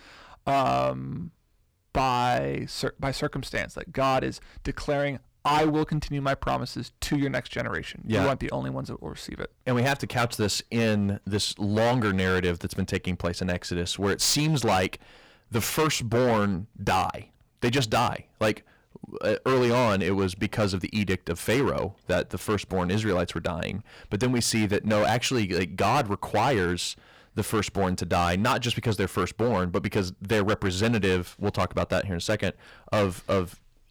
um, by by circumstance. That like God is declaring. I will continue my promises to your next generation. Yeah. You aren't the only ones that will receive it. And we have to couch this in this longer narrative that's been taking place in Exodus, where it seems like the firstborn die; they just die. Like early on, it was because of the edict of Pharaoh that the firstborn Israelites were dying. But then we see that no, actually, like, God requires the firstborn to die, not just because they're firstborn, but because they're representative. We'll talk about that here in a second. of of